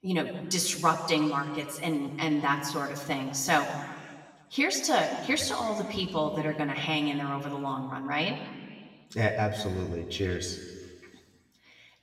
you know disrupting markets and and that sort of thing so here's to here's to all the people that are going to hang in there over the long run right yeah absolutely cheers